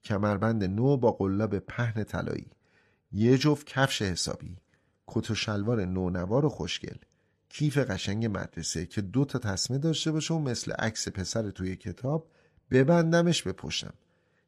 کمربند نو با قلاب پهن طلایی یه جفت کفش حسابی کت و شلوار نو نوار و خوشگل کیف قشنگ مدرسه که دو تا تسمه داشته باشه و مثل عکس پسر توی کتاب ببندمش به پشتم